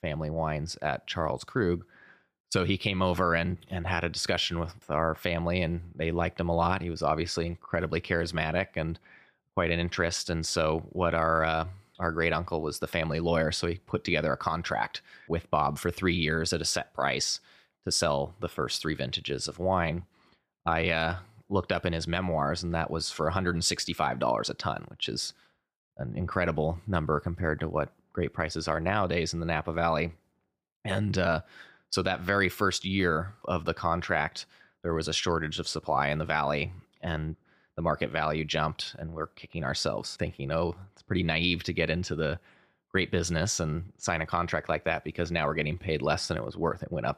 wines at Charles Krug, so he came over and, and had a discussion with our family, and they liked him a lot. He was obviously incredibly charismatic and quite an interest. And so, what our uh, our great uncle was the family lawyer, so he put together a contract with Bob for three years at a set price to sell the first three vintages of wine. I uh, looked up in his memoirs, and that was for one hundred and sixty five dollars a ton, which is an incredible number compared to what great prices are nowadays in the Napa Valley. And uh, so, that very first year of the contract, there was a shortage of supply in the valley and the market value jumped. And we're kicking ourselves, thinking, oh, it's pretty naive to get into the great business and sign a contract like that because now we're getting paid less than it was worth. It went